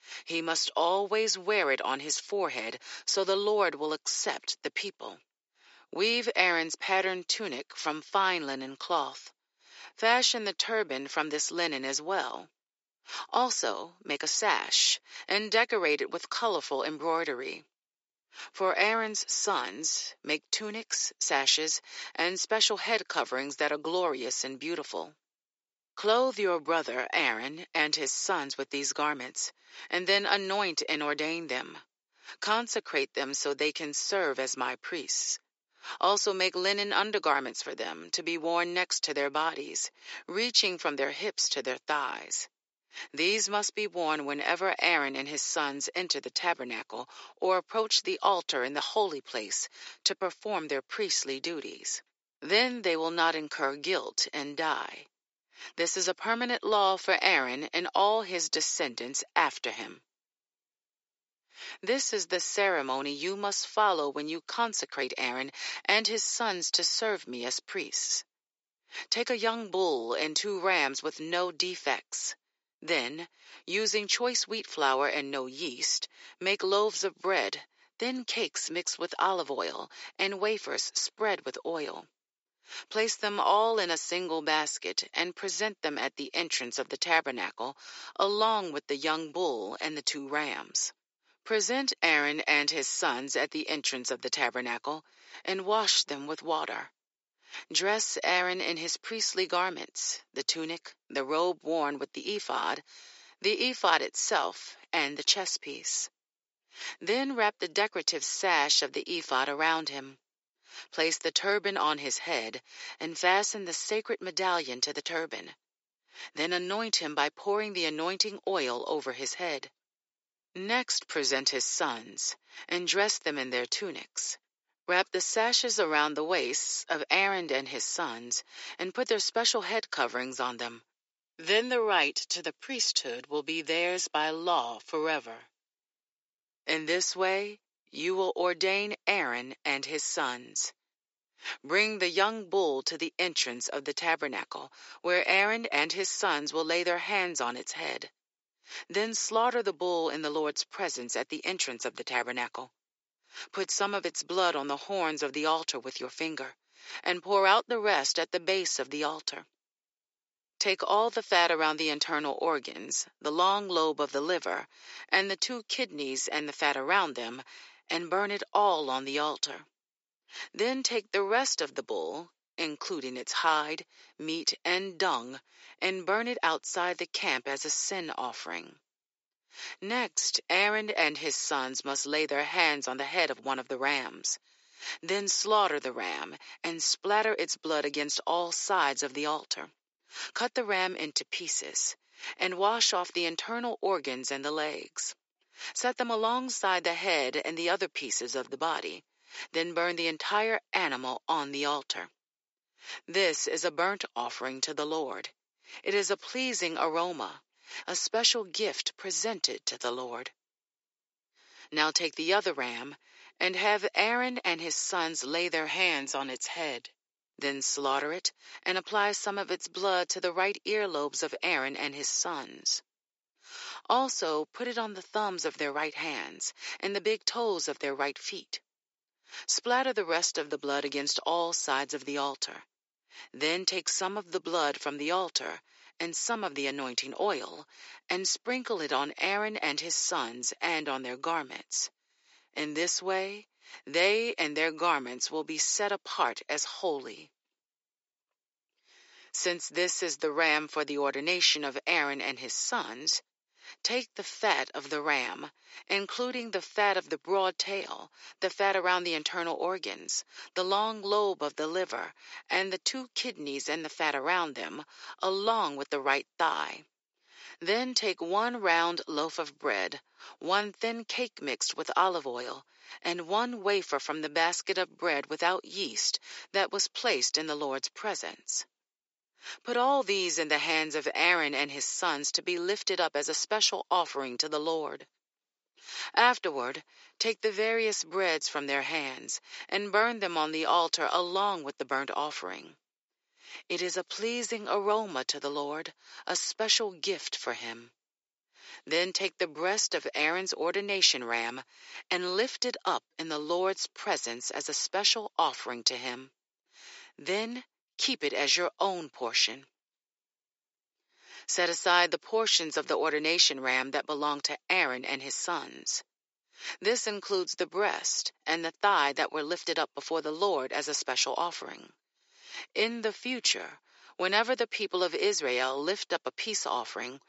He must always wear it on his forehead so the Lord will accept the people. Weave Aaron's patterned tunic from fine linen cloth. Fashion the turban from this linen as well. Also make a sash and decorate it with colorful embroidery. For Aaron's sons, make tunics, sashes, and special head coverings that are glorious and beautiful. Clothe your brother Aaron and his sons with these garments, and then anoint and ordain them. Consecrate them so they can serve as my priests. Also make linen undergarments for them to be worn next to their bodies, reaching from their hips to their thighs. These must be worn whenever Aaron and his sons enter the tabernacle or approach the altar in the holy place to perform their priestly duties. Then they will not incur guilt and die. This is a permanent law for Aaron and all his descendants after him. This is the ceremony you must follow when you consecrate Aaron and his sons to serve me as priests. Take a young bull and two rams with no defects. Then, using choice wheat flour and no yeast, make loaves of bread, then cakes mixed with olive oil, and wafers spread with oil. Place them all in a single basket and present them at the entrance of the tabernacle, along with the young bull and the two rams. Present Aaron and his sons at the entrance of the tabernacle and wash them with water. Dress Aaron in his priestly garments, the tunic, the robe worn with the ephod, the ephod itself, and the chess piece. Then wrap the decorative sash of the ephod around him. Place the turban on his head, and fasten the sacred medallion to the turban. Then anoint him by pouring the anointing oil over his head. Next, present his sons, and dress them in their tunics. Wrap the sashes around the waists of Aaron and his sons, and put their special head coverings on them. Then the right to the priesthood will be theirs by law forever. In this way. You will ordain Aaron and his sons. Bring the young bull to the entrance of the tabernacle, where Aaron and his sons will lay their hands on its head. Then slaughter the bull in the Lord's presence at the entrance of the tabernacle. Put some of its blood on the horns of the altar with your finger, and pour out the rest at the base of the altar. Take all the fat around the internal organs, the long lobe of the liver, and the two kidneys and the fat around them, and burn it all on the altar. Then take the rest of the bull, including its hide, meat, and dung, and burn it outside the camp as a sin offering. Next, Aaron and his sons must lay their hands on the head of one of the rams. Then slaughter the ram and splatter its blood against all sides of the altar. Cut the ram into pieces and wash off the internal organs and the legs set them alongside the head and the other pieces of the body then burn the entire animal on the altar this is a burnt offering to the lord it is a pleasing aroma a special gift presented to the lord. now take the other ram and have aaron and his sons lay their hands on its head then slaughter it and apply some of its blood to the right earlobes of aaron and his sons. Also, put it on the thumbs of their right hands and the big toes of their right feet. Splatter the rest of the blood against all sides of the altar. Then take some of the blood from the altar and some of the anointing oil and sprinkle it on Aaron and his sons and on their garments. In this way, they and their garments will be set apart as holy. Since this is the ram for the ordination of Aaron and his sons, Take the fat of the ram, including the fat of the broad tail, the fat around the internal organs, the long lobe of the liver, and the two kidneys and the fat around them, along with the right thigh. Then take one round loaf of bread, one thin cake mixed with olive oil, and one wafer from the basket of bread without yeast that was placed in the Lord's presence. Put all these in the hands of Aaron and his sons to be lifted up as a special offering to the Lord. Afterward, take the various breads from their hands and burn them on the altar along with the burnt offering. It is a pleasing aroma to the Lord, a special gift for him. Then take the breast of Aaron's ordination ram and lift it up in the Lord's presence as a special offering to him. Then, Keep it as your own portion. Set aside the portions of the ordination ram that belong to Aaron and his sons. This includes the breast and the thigh that were lifted up before the Lord as a special offering. In the future, whenever the people of Israel lift up a peace offering,